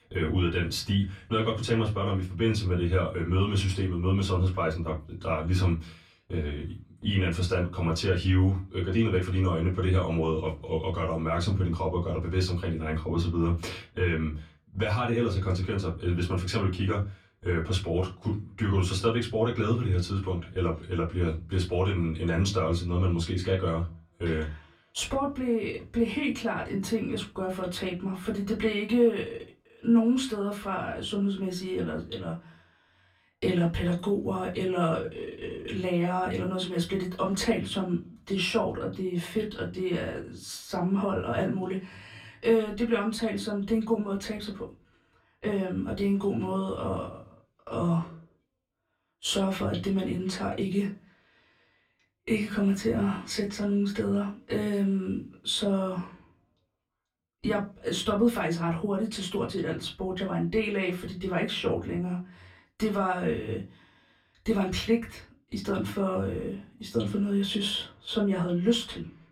øh, ud af den sti. Noget jeg godt kunne tænke mig at spørge dig om i forbindelse med det her øh, møde med systemet, møde med sundhedsplejsen, der, der ligesom i en eller anden forstand kommer til at hive gardinet væk fra dine øjne på det her område og, og, og gøre dig opmærksom på din krop og gøre dig bevidst omkring din egen krop osv. Hvad har det ellers af konsekvenser? Hvis man fx kigger på sport, dykker du så stadigvæk sport af glæde på det her tidspunkt? Eller, eller bliver, bliver sport en, en anden størrelse, noget man måske skal gøre? Sport blev, blev helt klart en ting, jeg skulle gøre for at tabe mig, fordi det blev ikke nogen steder fra sundhedsmæssigt eller... eller eller pædagoger, eller øh, lærere, eller noget som helst, bliver det omtalt som, det er sjovt, og det er fedt, og det er sammenhold og alt muligt. Øh, det bliver omtalt som, det er en god måde at tage sig på. Øh, og det er en god måde at, at sørge for, at det, man indtager, ikke, ikke kommer til at sætte sig nogen steder. Øh, så jeg stoppede faktisk ret hurtigt til stort set alt sport, jeg var en del af, fordi det var ikke sjovt længere. Det var, øh, det var en pligt i stedet for øh, i stedet for noget jeg synes som jeg havde lyst til